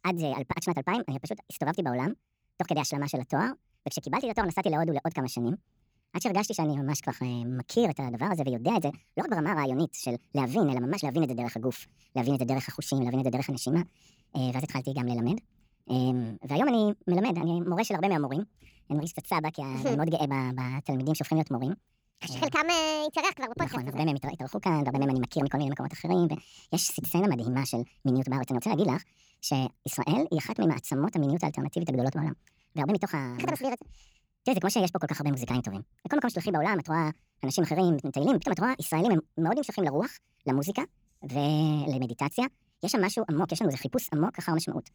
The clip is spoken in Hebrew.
91, עד, עד שנת 2000, אני פשוט הסתובבתי בעולם, תוך כדי השלמה של התואר, וכשקיבלתי את התואר נסעתי להודו לעוד ולעוד כמה שנים, עד שהרגשתי שאני ממש כבר מכיר את הדבר הזה ויודע את זה, לא רק ברמה הרעיונית של להבין, אלא ממש להבין את זה דרך הגוף. להבין את זה דרך החושים, להבין את זה דרך הנשימה. ואז התחלתי גם ללמד. והיום אני מלמד, אני מורה של הרבה מהמורים. אני מרגיש קצת סבא, כי אני מאוד גאה בתלמידים שהופכים להיות מורים. חלקם התארח כבר בפודקאסט נכון, הזה. נכון, הרבה מהם התאר... התארחו כאן, והרבה מהם אני מכיר מכל מיני מקומות אחרים, ויש סצנה מדהימה של מיניות בארץ. אני רוצה להגיד לך, ש... ישראל היא אחת ממעצמות המיניות האלטרנטיבית הגדולות בעולם. והרבה מתוך ה... איך המנך. אתה מסביר את זה? תראי, זה כמו שיש פה כל כך הרבה מוזיקאים טובים. בכל מקום שתלכי בעולם, את רואה אנשים אחרים מטיילים, פתאום את רואה ישראלים הם מאוד נמשכים לרוח, למוזיקה ולמדיטציה. יש שם משהו עמוק, יש לנו איזה חיפוש עמוק אחר משמעות.